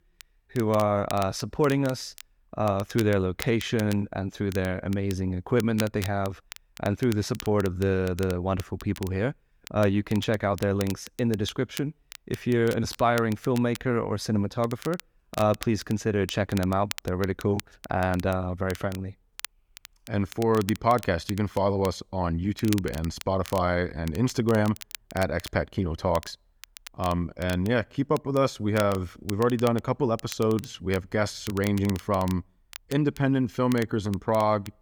who are uh, supporting us uh, through their location and through their amazing equipment that they have. And through the support of the the wonderful people here, uh, you can check out their links in the description. If you're an aspiring filmmaker or cinematographer, uh, please consider checking them out. They're really cool and uh, very friendly. And for the podcast, you can follow us on YouTube and Spotify and Instagram at Expat Kino Talks. Um, and yeah, keep up with us. We have we've already done a couple episodes. We have guests ranging from. Independent filmmakers in Prague